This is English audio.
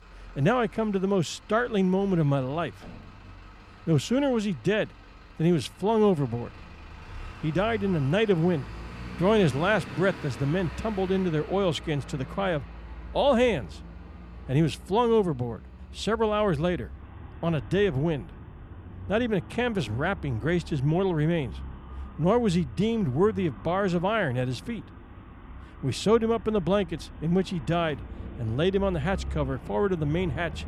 And now I come to the most startling moment of my life. No sooner was he dead than he was flung overboard. He died in a night of wind, drawing his last breath as the men tumbled into their oilskins to the cry of, All hands! And he was flung overboard several hours later on a day of wind. Not even a canvas wrapping graced his mortal remains, nor was he deemed worthy of bars of iron at his feet. We sewed him up in the blankets in which he died and laid him on the hatch cover forward of the main hatch